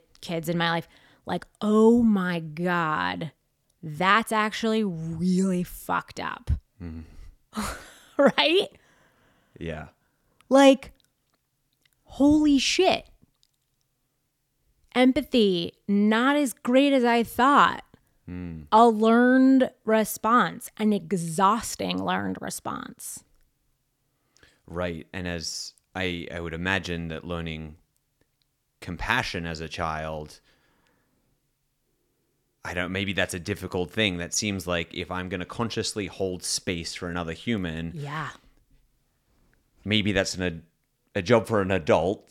kids in my life? Like, oh my God, that's actually really fucked up. Mm-hmm. right? Yeah. Like, holy shit. Empathy, not as great as I thought. Mm. a learned response an exhausting learned response right and as i i would imagine that learning compassion as a child I don't maybe that's a difficult thing that seems like if i'm gonna consciously hold space for another human yeah maybe that's an a ad- a job for an adult.